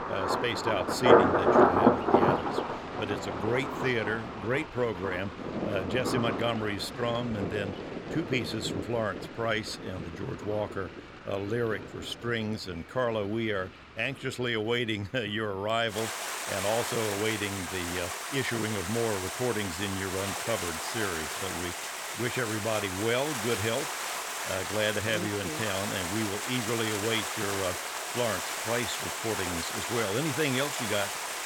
uh, spaced out seating that you'll have at the attics. But it's a great theater, great program. Uh, Jesse Montgomery's strum, and then two pieces from Florence Price and the George Walker uh, lyric for strings. And Carla, we are anxiously awaiting uh, your arrival and also awaiting the uh, issuing of more recordings in your uncovered series but we wish everybody well good health uh, glad to have you, you, you in town and we will eagerly await your uh, florence price recordings as well anything else you got